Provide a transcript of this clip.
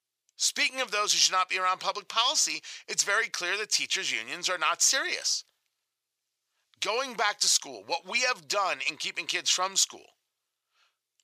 Speaking of those who should not be around public policy, it's very clear that teachers' unions are not serious. Going back to school, what we have done in keeping kids from school,